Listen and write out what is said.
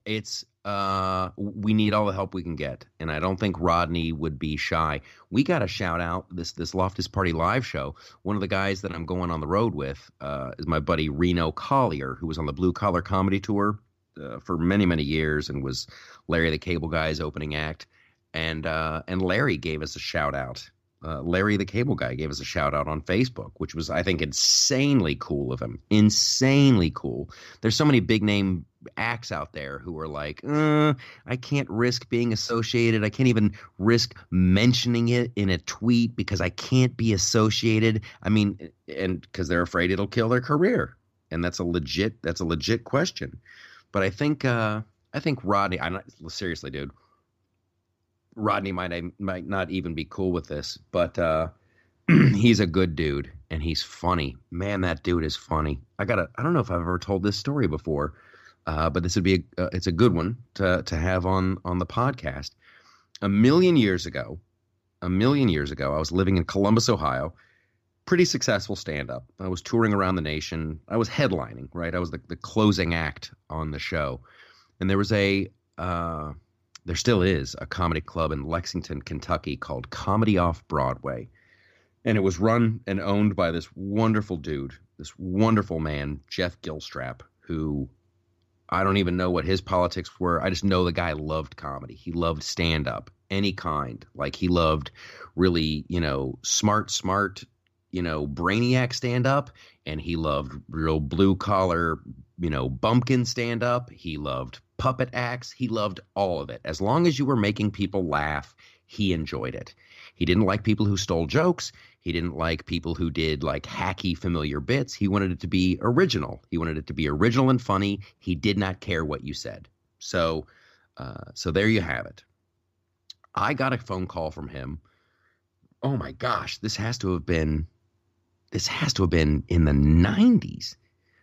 it's uh, we need all the help we can get, and I don't think Rodney would be shy. We got a shout out this this Loftus Party Live Show. One of the guys that I'm going on the road with uh, is my buddy Reno Collier, who was on the Blue Collar Comedy Tour uh, for many many years and was Larry the Cable Guy's opening act. And uh, and Larry gave us a shout out. Uh, Larry the Cable Guy gave us a shout out on Facebook, which was I think insanely cool of him. Insanely cool. There's so many big name acts out there who are like uh, I can't risk being associated I can't even risk mentioning it in a tweet because I can't be associated I mean and because they're afraid it'll kill their career and that's a legit that's a legit question but I think uh I think Rodney I seriously dude Rodney might might not even be cool with this but uh he's a good dude and he's funny. man that dude is funny I gotta I don't know if I've ever told this story before. Uh, but this would be a—it's uh, a good one to to have on on the podcast. A million years ago, a million years ago, I was living in Columbus, Ohio. Pretty successful stand-up. I was touring around the nation. I was headlining, right? I was the the closing act on the show. And there was a, uh, there still is a comedy club in Lexington, Kentucky called Comedy Off Broadway, and it was run and owned by this wonderful dude, this wonderful man, Jeff Gilstrap, who. I don't even know what his politics were. I just know the guy loved comedy. He loved stand up, any kind. Like he loved really, you know, smart, smart, you know, brainiac stand up. And he loved real blue collar, you know, bumpkin stand up. He loved puppet acts. He loved all of it. As long as you were making people laugh, he enjoyed it. He didn't like people who stole jokes. He didn't like people who did like hacky familiar bits. He wanted it to be original. He wanted it to be original and funny. He did not care what you said. So, uh, so there you have it. I got a phone call from him. Oh my gosh, this has to have been, this has to have been in the nineties.